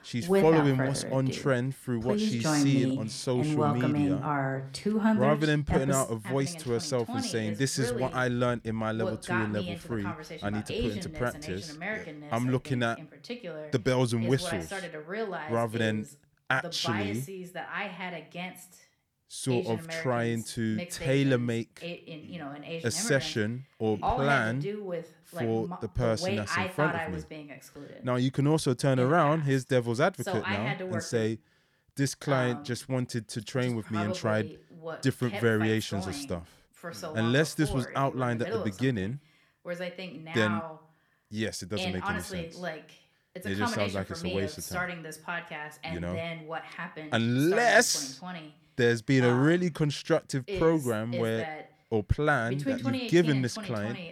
She's following what's on trend through what she's seeing on social media. Rather than putting out a voice to herself and saying, This is what I learned in my level two and level three, I need to put into practice. Yep. I'm looking at the bells and whistles rather than actually sort of trying to tailor make mm. a session or mm. plan for the person that's in front of me. Now, you can also turn around here's devil's advocate now, and say, this client just wanted to train with me and tried different variations of stuff. Mm-hmm. unless this was outlined at the beginning, then yes, it doesn't make any sense. It just sounds like it's a waste of time, you know unless there's been a really constructive program where or plan that you've given this client